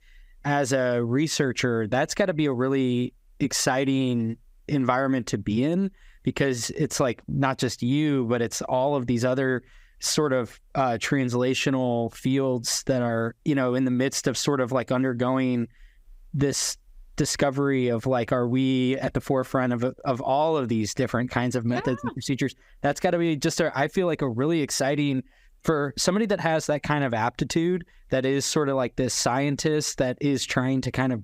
as a researcher that's got to be a really exciting environment to be in because it's like not just you but it's all of these other sort of uh, translational fields that are you know in the midst of sort of like undergoing this Discovery of like, are we at the forefront of of all of these different kinds of methods yeah. and procedures? That's got to be just, a, I feel like, a really exciting for somebody that has that kind of aptitude. That is sort of like this scientist that is trying to kind of